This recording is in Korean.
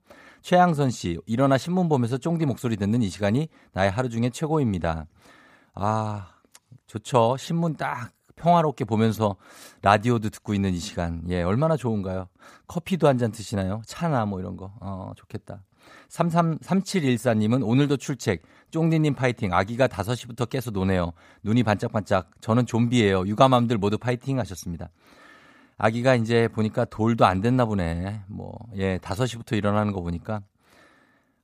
최양선 씨 일어나 신문 보면서 쫑디 목소리 듣는 이 시간이 나의 하루 중에 최고입니다. 아. 좋죠. 신문 딱 평화롭게 보면서 라디오도 듣고 있는 이 시간. 예. 얼마나 좋은가요? 커피도 한잔 드시나요? 차나 뭐 이런 거. 어, 좋겠다. 3 7 1 4 님은 오늘도 출첵. 쫑디님 파이팅. 아기가 5시부터 깨서 노네요. 눈이 반짝반짝. 저는 좀비예요. 육아맘들 모두 파이팅 하셨습니다. 아기가 이제 보니까 돌도 안 됐나 보네. 뭐 예, 5시부터 일어나는 거 보니까